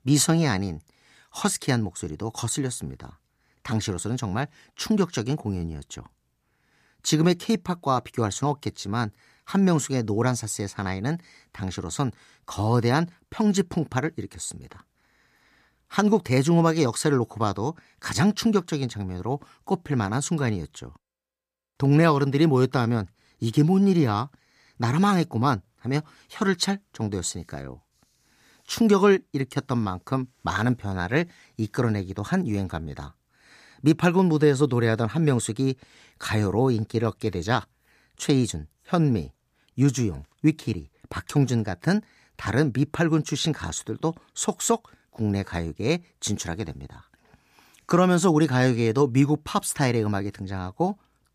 미성이 아닌 허스키한 목소리도 거슬렸습니다. 당시로서는 정말 충격적인 공연이었죠. 지금의 케이팝과 비교할 수는 없겠지만 한명숙의 노란사스의 사나이는 당시로선 거대한 평지풍파를 일으켰습니다. 한국 대중음악의 역사를 놓고 봐도 가장 충격적인 장면으로 꼽힐 만한 순간이었죠. 동네 어른들이 모였다 하면 이게 뭔 일이야? 나라망했구만 하며 혀를 찰 정도였으니까요. 충격을 일으켰던 만큼 많은 변화를 이끌어내기도 한 유행가입니다. 미팔군 무대에서 노래하던 한명숙이 가요로 인기를 얻게 되자 최희준, 현미, 유주용, 위키리, 박형준 같은 다른 미팔군 출신 가수들도 속속 국내 가요계에 진출하게 됩니다. 그러면서 우리 가요계에도 미국 팝 스타일의 음악이 등장하고